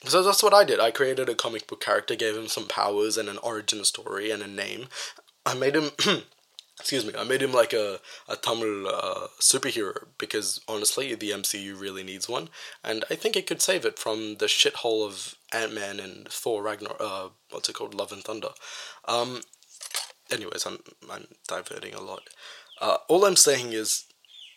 um so that's what i did i created a comic book character gave him some powers and an origin story and a name i made him Excuse me. I made him like a a Tamil uh, superhero because honestly, the MCU really needs one, and I think it could save it from the shithole of Ant-Man and Thor Ragnar. Uh, what's it called? Love and Thunder. Um, anyways, I'm I'm diverting a lot. Uh, all I'm saying is,